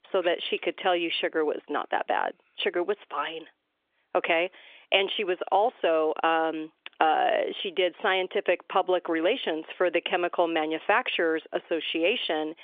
so, that she could tell you sugar was not that bad. Sugar was fine. Okay. And she was also, um, uh, she did scientific public relations for the Chemical Manufacturers Association